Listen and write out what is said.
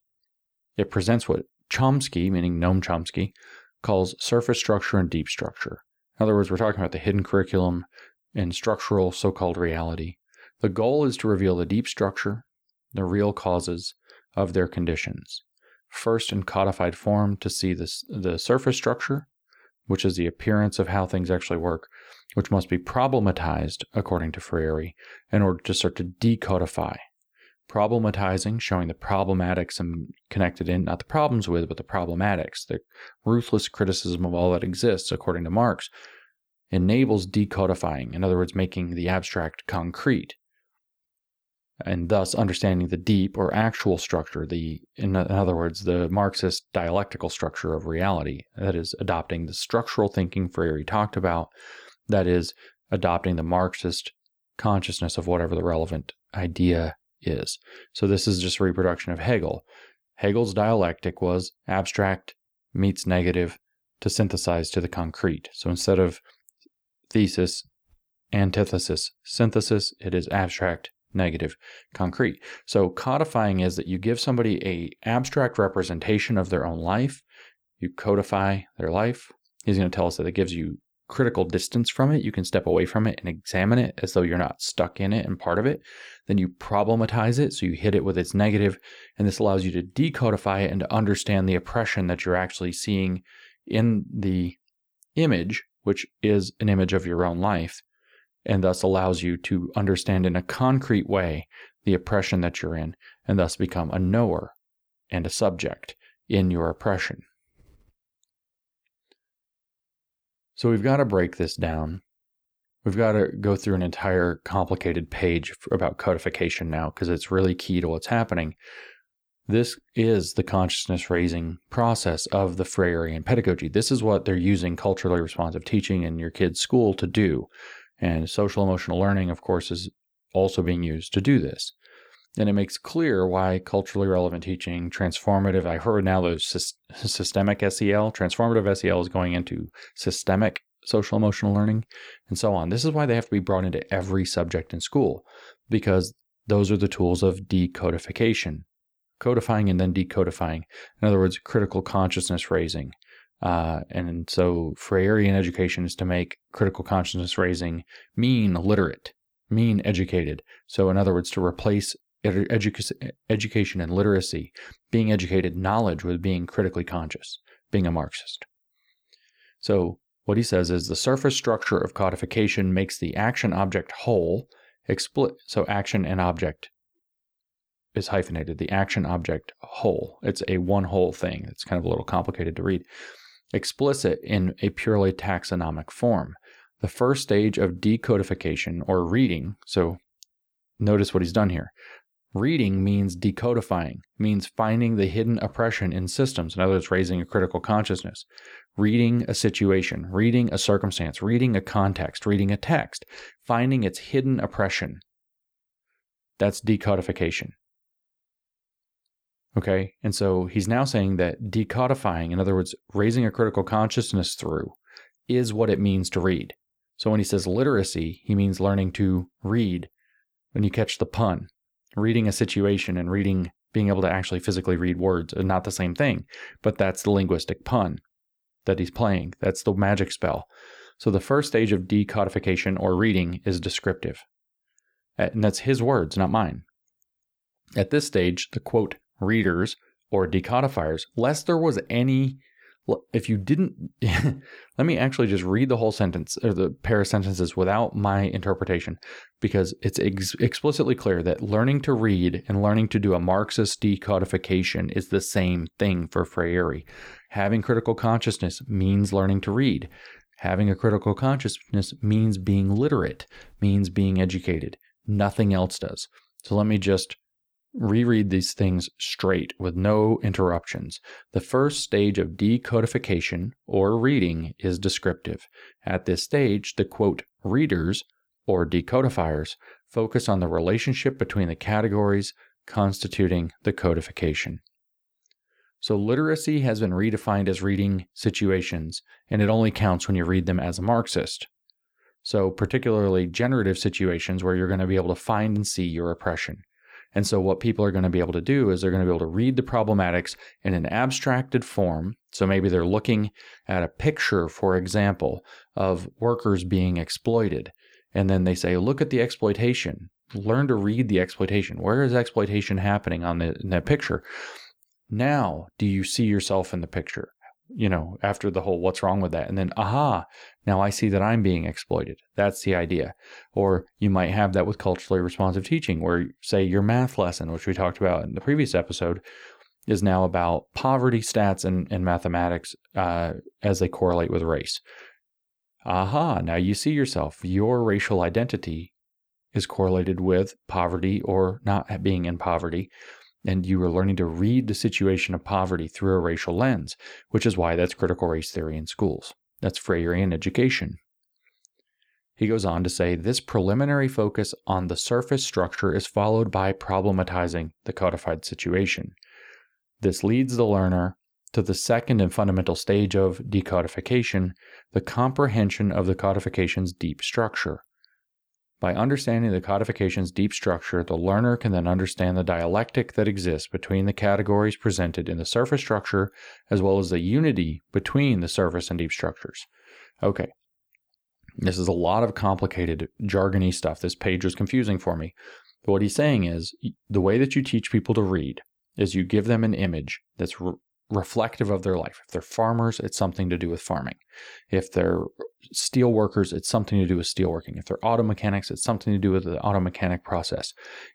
it presents what chomsky meaning noam chomsky calls surface structure and deep structure in other words we're talking about the hidden curriculum and structural so-called reality The goal is to reveal the deep structure, the real causes of their conditions, first in codified form to see the the surface structure, which is the appearance of how things actually work, which must be problematized according to Freire in order to start to decodify. Problematizing, showing the problematics and connected in, not the problems with, but the problematics, the ruthless criticism of all that exists according to Marx, enables decodifying. In other words, making the abstract concrete and thus understanding the deep or actual structure the in, in other words the marxist dialectical structure of reality that is adopting the structural thinking freire talked about that is adopting the marxist consciousness of whatever the relevant idea is so this is just reproduction of hegel hegel's dialectic was abstract meets negative to synthesize to the concrete so instead of thesis antithesis synthesis it is abstract negative concrete. So codifying is that you give somebody a abstract representation of their own life, you codify their life. He's going to tell us that it gives you critical distance from it. You can step away from it and examine it as though you're not stuck in it and part of it. Then you problematize it. So you hit it with its negative and this allows you to decodify it and to understand the oppression that you're actually seeing in the image, which is an image of your own life and thus allows you to understand in a concrete way the oppression that you're in and thus become a knower and a subject in your oppression. So we've got to break this down. We've got to go through an entire complicated page for, about codification now because it's really key to what's happening. This is the consciousness raising process of the Freirean pedagogy. This is what they're using culturally responsive teaching in your kid's school to do. And social emotional learning, of course, is also being used to do this. And it makes clear why culturally relevant teaching, transformative, I heard now there's sy- systemic SEL, transformative SEL is going into systemic social emotional learning and so on. This is why they have to be brought into every subject in school because those are the tools of decodification, codifying and then decodifying. In other words, critical consciousness raising. Uh, and so Freirean education is to make critical consciousness raising mean literate, mean educated. So in other words, to replace edu- edu- education and literacy, being educated, knowledge with being critically conscious, being a Marxist. So what he says is the surface structure of codification makes the action-object whole. Expli- so action and object is hyphenated. The action-object whole. It's a one whole thing. It's kind of a little complicated to read. Explicit in a purely taxonomic form. The first stage of decodification or reading. So notice what he's done here. Reading means decodifying, means finding the hidden oppression in systems. In other words, raising a critical consciousness. Reading a situation, reading a circumstance, reading a context, reading a text, finding its hidden oppression. That's decodification. Okay. And so he's now saying that decodifying, in other words, raising a critical consciousness through, is what it means to read. So when he says literacy, he means learning to read. When you catch the pun, reading a situation and reading, being able to actually physically read words are not the same thing, but that's the linguistic pun that he's playing. That's the magic spell. So the first stage of decodification or reading is descriptive. And that's his words, not mine. At this stage, the quote, Readers or decodifiers, lest there was any. If you didn't, let me actually just read the whole sentence or the pair of sentences without my interpretation, because it's ex- explicitly clear that learning to read and learning to do a Marxist decodification is the same thing for Freire. Having critical consciousness means learning to read. Having a critical consciousness means being literate, means being educated. Nothing else does. So let me just. Reread these things straight with no interruptions. The first stage of decodification or reading is descriptive. At this stage, the quote readers or decodifiers focus on the relationship between the categories constituting the codification. So, literacy has been redefined as reading situations, and it only counts when you read them as a Marxist. So, particularly generative situations where you're going to be able to find and see your oppression and so what people are going to be able to do is they're going to be able to read the problematics in an abstracted form so maybe they're looking at a picture for example of workers being exploited and then they say look at the exploitation learn to read the exploitation where is exploitation happening on the, in that picture now do you see yourself in the picture you know after the whole what's wrong with that and then aha now i see that i'm being exploited that's the idea or you might have that with culturally responsive teaching where say your math lesson which we talked about in the previous episode is now about poverty stats and and mathematics uh, as they correlate with race aha now you see yourself your racial identity is correlated with poverty or not being in poverty and you are learning to read the situation of poverty through a racial lens, which is why that's critical race theory in schools. That's Freyrian education. He goes on to say this preliminary focus on the surface structure is followed by problematizing the codified situation. This leads the learner to the second and fundamental stage of decodification, the comprehension of the codification's deep structure. By understanding the codifications deep structure, the learner can then understand the dialectic that exists between the categories presented in the surface structure as well as the unity between the surface and deep structures. Okay. This is a lot of complicated, jargony stuff. This page was confusing for me. But what he's saying is the way that you teach people to read is you give them an image that's r- Reflective of their life. If they're farmers, it's something to do with farming. If they're steel workers, it's something to do with steelworking. If they're auto mechanics, it's something to do with the auto mechanic process.